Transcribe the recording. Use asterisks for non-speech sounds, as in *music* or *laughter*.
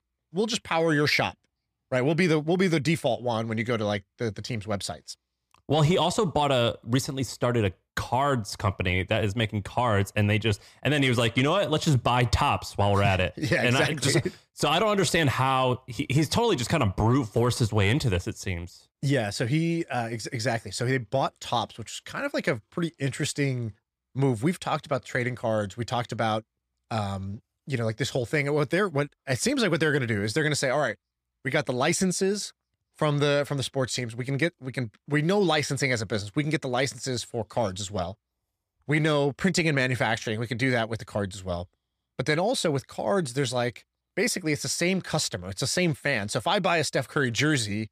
we'll just power your shop right we'll be the we'll be the default one when you go to like the the team's websites well he also bought a recently started a cards company that is making cards and they just and then he was like you know what let's just buy tops while we're at it *laughs* yeah and exactly. I just, so i don't understand how he, he's totally just kind of brute force his way into this it seems yeah so he uh, ex- exactly so he bought tops which is kind of like a pretty interesting move we've talked about trading cards we talked about um, you know like this whole thing what they're what it seems like what they're going to do is they're going to say all right we got the licenses from the from the sports teams. We can get we can we know licensing as a business. We can get the licenses for cards as well. We know printing and manufacturing. We can do that with the cards as well. But then also with cards, there's like basically it's the same customer. It's the same fan. So if I buy a Steph Curry jersey,